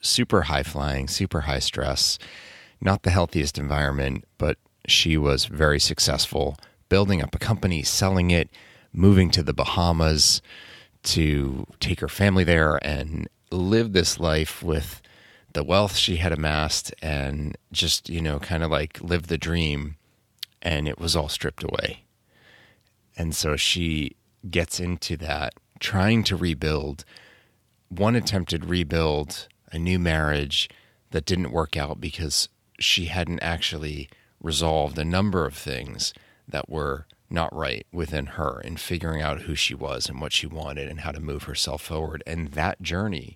super high flying, super high stress, not the healthiest environment, but she was very successful building up a company, selling it, moving to the Bahamas to take her family there and live this life with. The wealth she had amassed, and just you know, kind of like live the dream, and it was all stripped away. And so she gets into that, trying to rebuild. One attempted at rebuild, a new marriage that didn't work out because she hadn't actually resolved a number of things that were not right within her in figuring out who she was and what she wanted and how to move herself forward, and that journey.